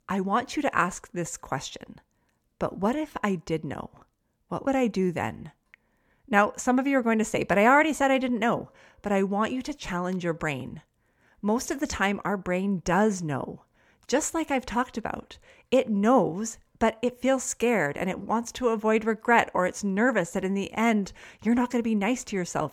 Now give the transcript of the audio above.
I want you to ask this question. But what if I did know? What would I do then? Now, some of you are going to say, but I already said I didn't know, but I want you to challenge your brain. Most of the time, our brain does know, just like I've talked about. It knows, but it feels scared and it wants to avoid regret, or it's nervous that in the end, you're not going to be nice to